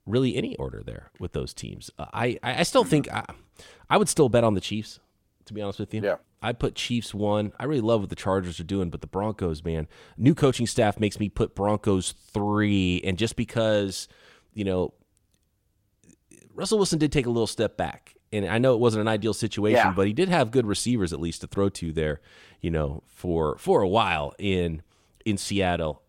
really any order there with those teams. Uh, I I still think I, I would still bet on the Chiefs. To be honest with you, yeah, I put Chiefs one. I really love what the Chargers are doing, but the Broncos, man, new coaching staff makes me put Broncos three, and just because you know, Russell Wilson did take a little step back. And I know it wasn't an ideal situation, yeah. but he did have good receivers at least to throw to there, you know for for a while in in Seattle.